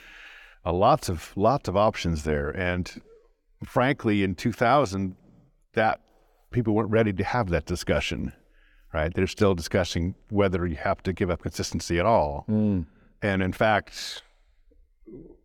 uh, lots of lots of options there and frankly in 2000 that people weren't ready to have that discussion right they're still discussing whether you have to give up consistency at all mm. and in fact